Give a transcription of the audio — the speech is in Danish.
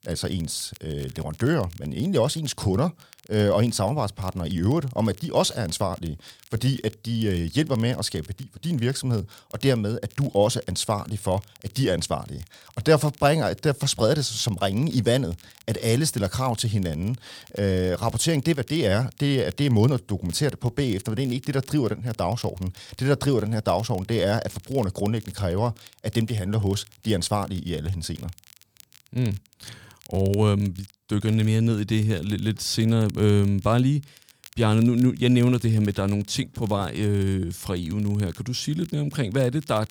altså ens øh, leverandører, men egentlig også ens kunder øh, og ens samarbejdspartnere i øvrigt, om at de også er ansvarlige, fordi at de øh, hjælper med at skabe værdi for din virksomhed, og dermed at du også er ansvarlig for, at de er ansvarlige. Og derfor, bringer, derfor spreder det sig som ringe i vandet, at alle stiller krav til hinanden. Øh, rapportering, det hvad det er, det er, det er måden at dokumentere det på B, det er ikke det, der driver den her dagsorden. Det, der driver den her dagsorden, det er, at forbrugerne grundlæggende kræver, at dem, de handler hos, de er ansvarlige i alle hensigter. Mm. Og øhm, vi lidt mere ned i det her lidt, lidt senere. Øhm, bare lige, Bjarne, nu, nu. Jeg nævner det her med, at der er nogle ting på vej øh, fra EU nu her. Kan du sige lidt mere omkring, hvad er det, der